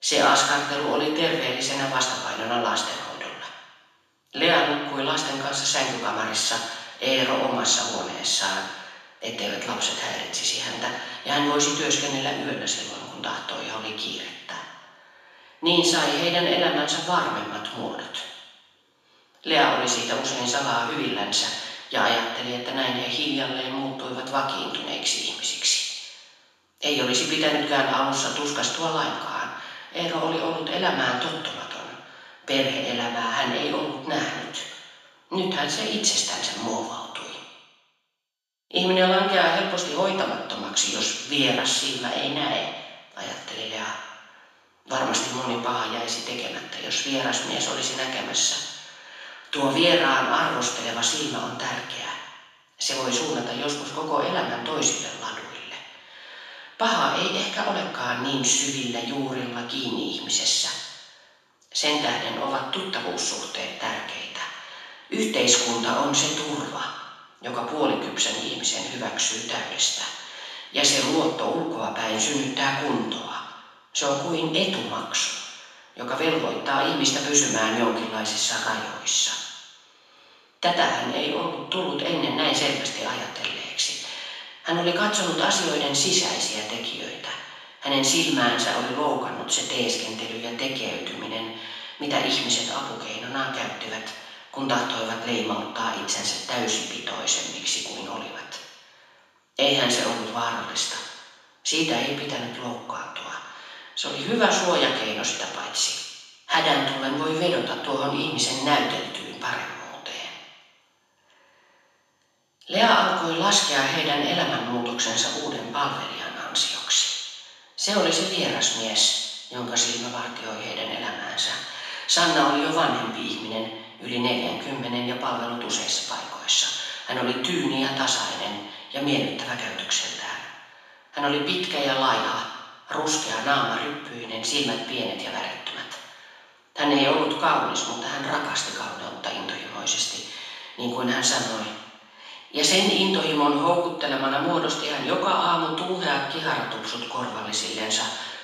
Se askartelu oli terveellisenä vastapainona lastenhoidolle. Lea nukkui lasten kanssa sänkykamarissa, Eero omassa huoneessaan, etteivät lapset häiritsisi häntä, ja hän voisi työskennellä yöllä silloin, kun tahtoi, ja oli kiirettä. Niin sai heidän elämänsä varmemmat muodot. Lea oli siitä usein salaa hyvillänsä ja ajatteli, että näin he hiljalleen muuttuivat vakiintuneiksi ihmisiksi. Ei olisi pitänytkään alussa tuskastua lainkaan. Eero oli ollut elämään tottumaton perheelämää hän ei ollut nähnyt. Nythän se itsestänsä muovautui. Ihminen lankeaa helposti hoitamattomaksi, jos vieras silmä ei näe, ajatteli Lea. Varmasti moni paha jäisi tekemättä, jos vieras mies olisi näkemässä. Tuo vieraan arvosteleva silmä on tärkeä. Se voi suunnata joskus koko elämän toisille laduille. Paha ei ehkä olekaan niin syvillä juurilla kiinni ihmisessä – sen tähden ovat tuttavuussuhteet tärkeitä. Yhteiskunta on se turva, joka puolikypsän ihmisen hyväksyy täydestä. Ja se luotto ulkoapäin synnyttää kuntoa. Se on kuin etumaksu, joka velvoittaa ihmistä pysymään jonkinlaisissa rajoissa. Tätähän ei ollut tullut ennen näin selvästi ajatelleeksi. Hän oli katsonut asioiden sisäisiä tekijöitä – hänen silmäänsä oli loukannut se teeskentely ja tekeytyminen, mitä ihmiset apukeinonaan käyttivät, kun tahtoivat leimauttaa itsensä täysipitoisemmiksi kuin olivat. Eihän se ollut vaarallista. Siitä ei pitänyt loukkaantua. Se oli hyvä suojakeino sitä paitsi. Hädän tullen voi vedota tuohon ihmisen näyteltyyn paremmuuteen. Lea alkoi laskea heidän elämänmuutoksensa uuden palvelijan ansioksi. Se oli se vieras mies, jonka silmä vartioi heidän elämäänsä. Sanna oli jo vanhempi ihminen, yli neljänkymmenen ja palvelut useissa paikoissa. Hän oli tyyni ja tasainen ja miellyttävä käytökseltään. Hän oli pitkä ja laiha, ruskea naama ryppyinen, silmät pienet ja värittömät. Hän ei ollut kaunis, mutta hän rakasti kauneutta intohimoisesti, niin kuin hän sanoi ja sen intohimon houkuttelemana muodosti hän joka aamu tuuheat kiharatupsut korvallisillensa